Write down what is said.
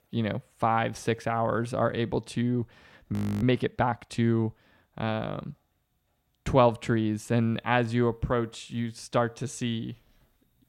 you know five six hours are able to make it back to um, 12 trees and as you approach you start to see